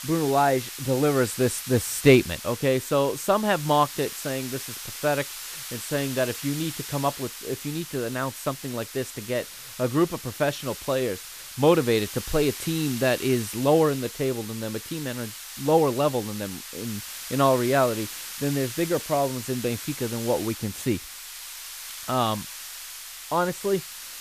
Bruno Lage delivers this this statement. Okay? So some have mocked it saying this is pathetic and saying that if you need to come up with if you need to announce something like this to get a group of professional players motivated to play a team that is lower in the table than them, a team at a lower level than them in in all reality, then there's bigger problems in Benfica than what we can see. Um honestly,